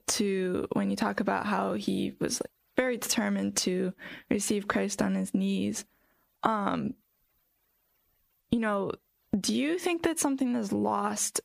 to when you talk about how he was very determined to receive Christ on his knees um you know do you think that something that's lost